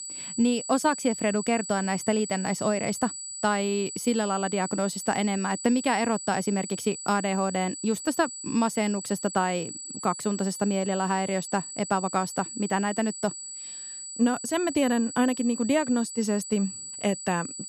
Niin osaksi Fredu kertoa näistä liitännäisoireista? tai sillä lailla diagnoosista enemmän, että mikä erottaa esimerkiksi ADHDn just tästä masennuksesta tai kaksuntasesta mielialahäiriöstä, epävakaasta, mitä näitä nyt on? No sen mä tiedän ainakin niin diagnostisesti että